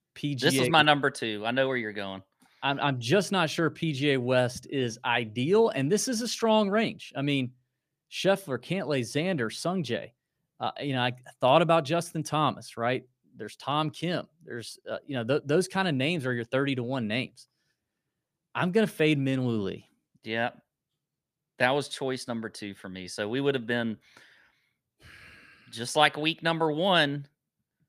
pga this is my number two i know where you're going i'm I'm just not sure pga west is ideal and this is a strong range i mean Scheffler, can't lay zander sung uh, you know, I thought about Justin Thomas, right? There's Tom Kim. There's, uh, you know, th- those kind of names are your 30 to 1 names. I'm going to fade Minwoo Lee. Yeah. That was choice number two for me. So we would have been just like week number one.